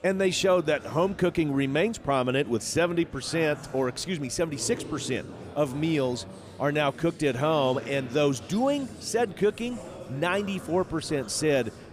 and they showed that home cooking remains prominent with 70% or excuse me 76% of meals are now cooked at home and those doing said cooking Ninety four percent said